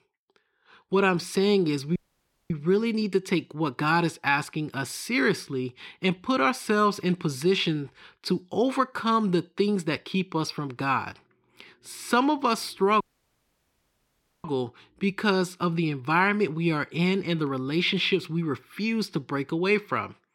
What I'm saying is, we really need to take what God is asking us seriously and put ourselves in position to overcome the things that keep us from God. Some of us struggle because of the environment we are in and the relationships we refuse to break away from.